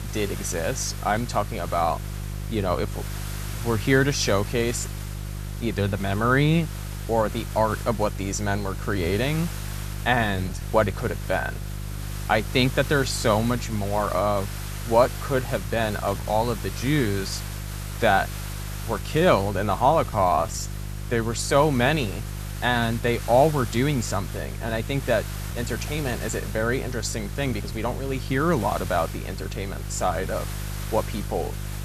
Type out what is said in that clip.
did exist. I'm talking about, you know, if we're here to showcase either the memory or the art of what these men were creating and what it could have been i think that there's so much more of what could have been of all of the jews that were killed in the holocaust there were so many and they all were doing something and i think that entertainment is a very interesting thing because we don't really hear a lot about the entertainment side of what people